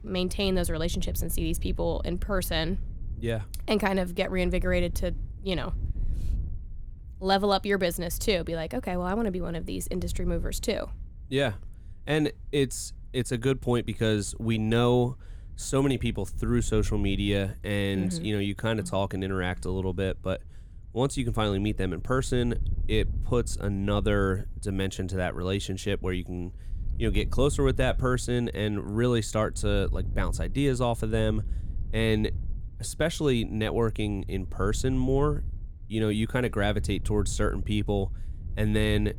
maintain those relationships and see these people in person yeah and kind of get reinvigorated to you know level up your business too be like okay well i want to be one of these industry movers too yeah and it's it's a good point because we know so many people through social media, and mm-hmm. you know, you kind of talk and interact a little bit. But once you can finally meet them in person, it puts another dimension to that relationship where you can, you know, get closer with that person and really start to like bounce ideas off of them. And especially networking in person more, you know, you kind of gravitate towards certain people, and then